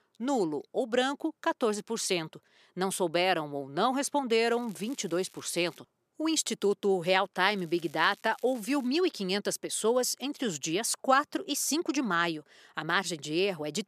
Nulo ou Branco, 14%. Não souberam ou não responderam 22%. O Instituto Real Time Big Data ouviu 1.500 pessoas entre os dias 4 e 5 de maio. A margem de erro é de